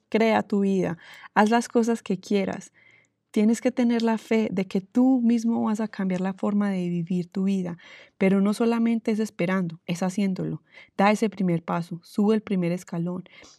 crea tu vida, haz las cosas que quieras. Tienes que tener la fe de que tú mismo vas a cambiar la forma de vivir tu vida, pero no solamente es esperando, es haciéndolo. Da ese primer paso, sube el primer escalón.